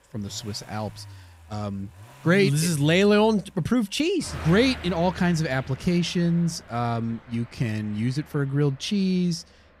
from the swiss alps um, Great! This is Le Leon approved cheese. Great in all kinds of applications. Um, you can use it for a grilled cheese.